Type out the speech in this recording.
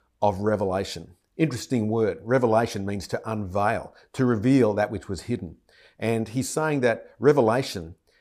of revelation. Interesting word. Revelation means to unveil, to reveal that which was hidden. And he's saying that revelation